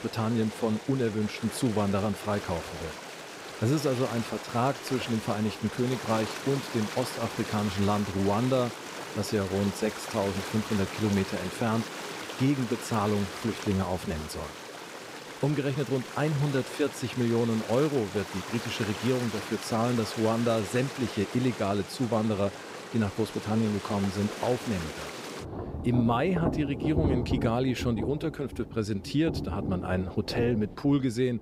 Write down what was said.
von unerwünschten Zuwanderern freikaufen will. Es ist also ein Vertrag zwischen dem Vereinigten Königreich und dem ostafrikanischen Land Ruanda, das ja rund 6.500 Kilometer entfernt, gegen Bezahlung Flüchtlinge aufnehmen soll. Umgerechnet rund 140 Millionen Euro wird die britische Regierung dafür zahlen, dass Ruanda sämtliche illegale Zuwanderer, die nach Großbritannien gekommen sind, aufnehmen wird. Im Mai hat die Regierung in Kigali schon die Unterkünfte präsentiert. Da hat man ein Hotel mit Pool gesehen,